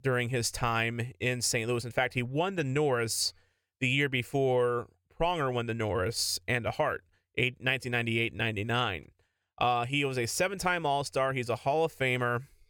during his time in St. Louis. In fact, he won the Norris the year before Pronger won the Norris and a Hart, 1998-99. Uh, he was a seven-time All-Star. He's a Hall of Famer.